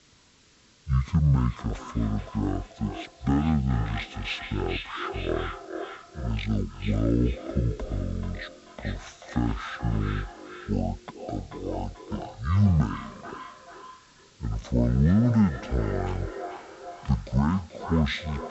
You can make a photograph that's better than just a snapshot. It is a well composed professional work of art that you made. And for a limited time, the Great Courses